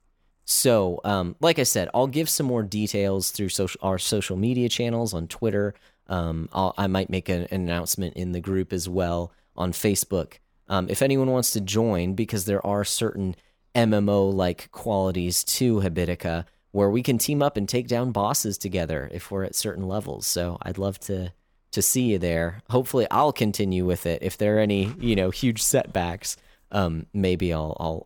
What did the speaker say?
So, um, like I said, I'll give some more details through social our social media channels on Twitter. Um, I'll, I might make an announcement in the group as well on Facebook. Um, if anyone wants to join, because there are certain MMO-like qualities to Habitica. Where we can team up and take down bosses together if we're at certain levels. So I'd love to to see you there. Hopefully, I'll continue with it. If there are any you know huge setbacks, um, maybe I'll I'll